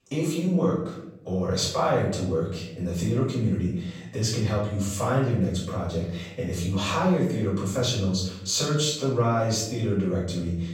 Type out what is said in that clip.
If you work or aspire to work in the theater community. This can help you find your next project. And if you hire theater professionals, search the Rise Theater directory